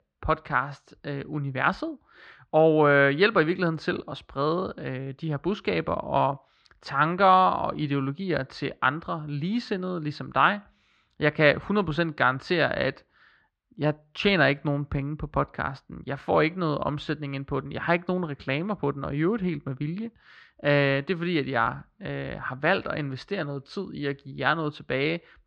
podcast øh, universet, og øh, hjælper i virkeligheden til at sprede øh, de her budskaber og tanker og ideologier til andre ligesindede ligesom dig. Jeg kan 100% garantere, at. Jeg tjener ikke nogen penge på podcasten, jeg får ikke noget omsætning ind på den, jeg har ikke nogen reklamer på den, og i øvrigt helt med vilje. Det er fordi, at jeg har valgt at investere noget tid i at give jer noget tilbage,